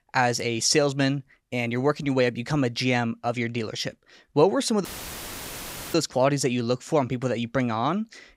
as a salesman and you're working your way up you become a GM of your dealership. What were some of those qualities that you look for in people that you bring on?